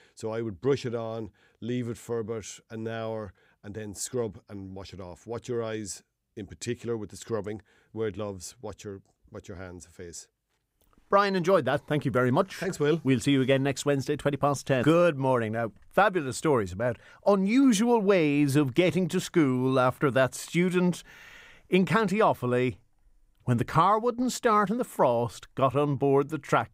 So I would brush it on, leave it for about an hour, and then scrub and wash it off. Watch your eyes in particular with the scrubbing where it loves. Watch your watch your hands, and face. Brian enjoyed that. Thank you very much. Thanks, Will. We'll see you again next Wednesday, twenty past ten. Good morning. Now, fabulous stories about unusual ways of getting to school. After that student in County Offaly, when the car wouldn't start in the frost, got on board the